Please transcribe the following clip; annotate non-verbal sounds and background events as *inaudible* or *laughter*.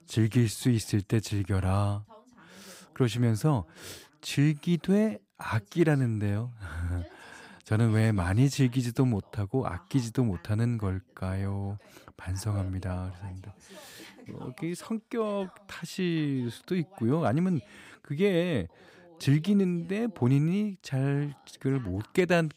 즐길 수 있을 때 즐겨라. 그러시면서 즐기되 아끼라는데요. *laughs* 저는 왜 많이 즐기지도 못하고 아끼지도 못하는 걸까요? 반성합니다. 그런데 뭐, 이 성격 탓일 수도 있고요. 아니면 그게 즐기는데 본인이 잘 그걸 못